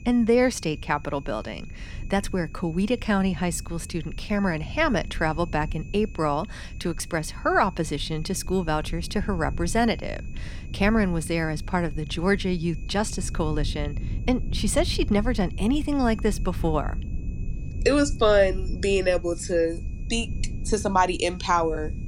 and their state capitol building. That's where Coweta County High School student Cameron Hammett traveled back in April to express her opposition to school vouchers to her representative. Cameron was there as part of the Georgia Youth Justice Coalition, and she says she'd never done anything like this before. It was fun being able to speak to somebody in power